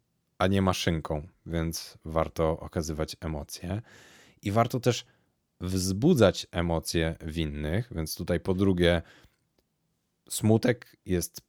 a nie maszynką, więc warto okazywać emocje i warto też Wzbudzać emocje winnych, więc tutaj po drugie, smutek jest